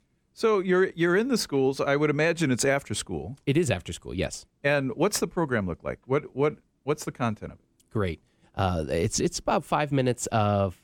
So you're you're in the schools. I would imagine it's after school. It is after school. Yes. And what's the program look like? What what what's the content of it? Great. Uh, it's it's about five minutes of